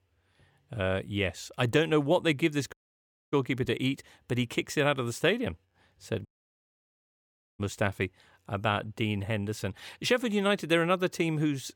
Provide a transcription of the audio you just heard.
Uh, yes. I don't know what they give this goalkeeper to eat, but he kicks it out of the stadium, said Mustafi about Dean Henderson. Sheffield United, they're another team whose